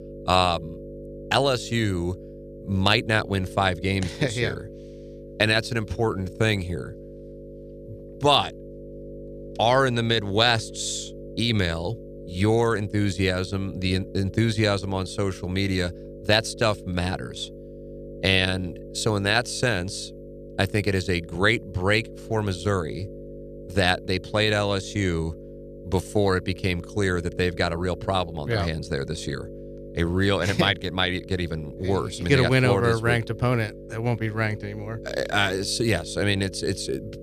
Um, LSU might not win five games this yeah. year. And that's an important thing here. But are in the Midwest's email. Your enthusiasm, the enthusiasm on social media, that stuff matters. And so, in that sense, I think it is a great break for Missouri that they played LSU before it became clear that they've got a real problem on yeah. their hands there this year. A real, and it might get, might get even worse. You I mean, get a win over a ranked week. opponent that won't be ranked anymore. Uh, so yes. I mean, it's, it's,